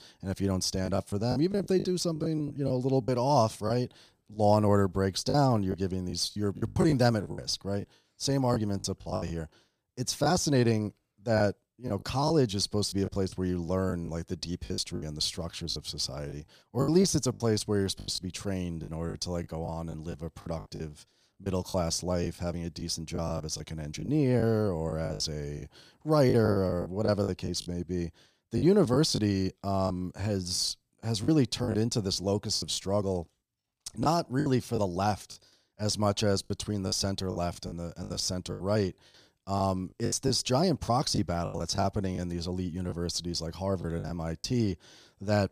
And if you don't stand up for them, even if they do something, you know, a little bit off, right? Law and order breaks down. You're giving these, you're, you're putting them at risk, right? same arguments apply here it's fascinating that you know college is supposed to be a place where you learn like the deep history and the structures of society or at least it's a place where you're supposed to be trained in order to like go on and live a productive middle class life having a decent job as like an engineer or as a writer or whatever the case may be the university um, has has really turned into this locus of struggle not really for the left as much as between the center left and the, and the center right. Um, it's this giant proxy battle that's happening in these elite universities like Harvard and MIT that